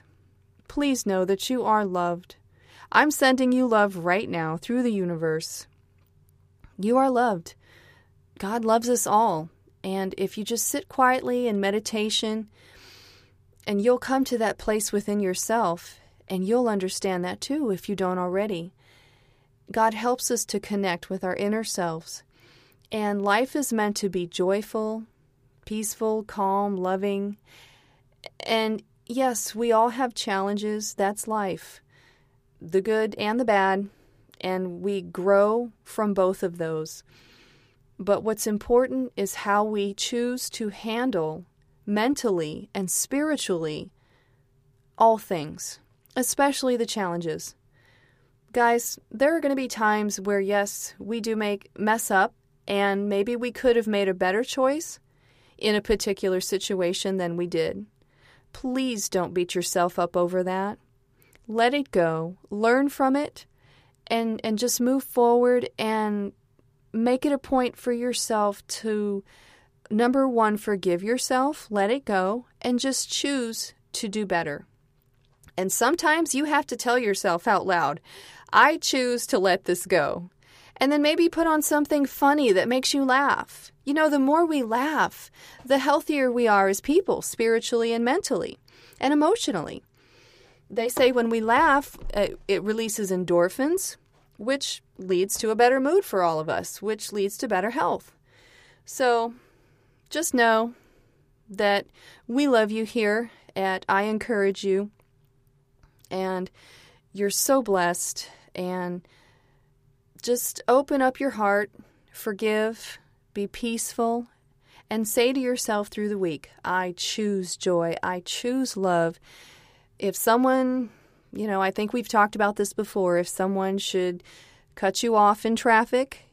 please know that you are loved. I'm sending you love right now through the universe. You are loved. God loves us all. And if you just sit quietly in meditation, and you'll come to that place within yourself, and you'll understand that too if you don't already. God helps us to connect with our inner selves. And life is meant to be joyful, peaceful, calm, loving. And yes, we all have challenges. That's life, the good and the bad. And we grow from both of those. But what's important is how we choose to handle mentally and spiritually all things, especially the challenges guys, there are going to be times where, yes, we do make mess up and maybe we could have made a better choice in a particular situation than we did. please don't beat yourself up over that. let it go. learn from it and, and just move forward and make it a point for yourself to number one forgive yourself, let it go, and just choose to do better. and sometimes you have to tell yourself out loud, I choose to let this go. And then maybe put on something funny that makes you laugh. You know, the more we laugh, the healthier we are as people, spiritually and mentally and emotionally. They say when we laugh, it releases endorphins, which leads to a better mood for all of us, which leads to better health. So just know that we love you here at I Encourage You. And you're so blessed. And just open up your heart, forgive, be peaceful, and say to yourself through the week, I choose joy, I choose love. If someone, you know, I think we've talked about this before, if someone should cut you off in traffic,